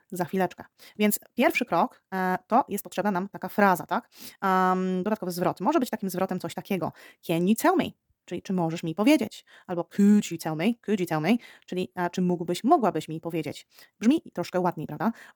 za chwileczkę. Więc pierwszy krok to jest potrzebna nam taka fraza, tak? Dodatkowy zwrot. Może być takim zwrotem coś takiego. Can you tell me? Czyli, czy możesz mi powiedzieć. Albo could you tell me, could you tell me? Czyli uh, czy mógłbyś, mogłabyś mi powiedzieć. Brzmi troszkę ładniej, prawda?